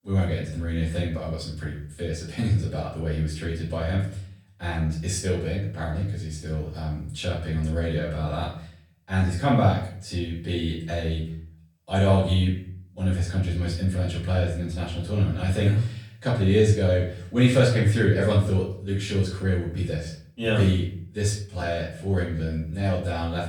we won't get into the Mourinho thing, but I've got some pretty fierce opinions about the way he was treated by him, and is still being apparently because he's still um, chirping on the radio about that. And he's come back to be a, I'd argue, one of his country's most influential players in international tournament. And I think yeah. a couple of years ago, when he first came through, everyone thought Luke Shaw's career would be this. Yeah. Be this player for england nailed down left